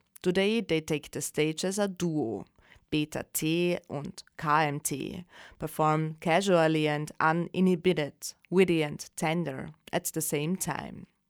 today they take the stage as a duo. Beta T and KMT perform casually and uninhibited, witty and tender, at the same time.